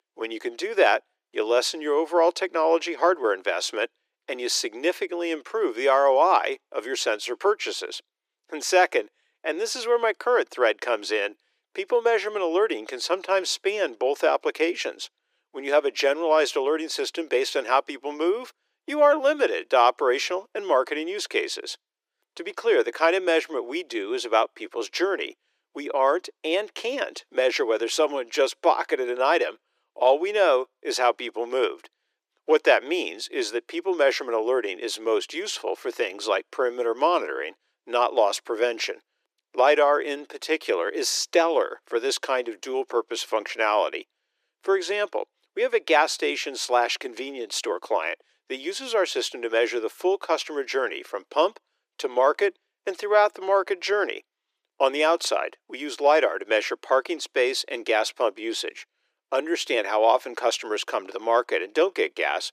When you can do that, you lessen your overall technology hardware investment and you significantly improve the ROI of your sensor purchases. And second, and this is where my current thread comes in. People measurement alerting can sometimes span both applications. When you have a generalized alerting system based on how people move, you are limited to operational and marketing use cases. To be clear, the kind of measurement we do is about people's journey. We aren't and can't measure whether someone just pocketed an item. All we know is how people moved. What that means is that people measurement alerting is most useful for things like perimeter monitoring, not loss prevention. Lidar, in particular, is stellar for this kind of dual-purpose functionality. For example, we have a gas station/convenience store client that uses our system to measure the full customer journey from pump to market and throughout the market journey. On the outside, we use lidar to measure parking space and gas pump usage, understand how often customers come to the market and don't get gas,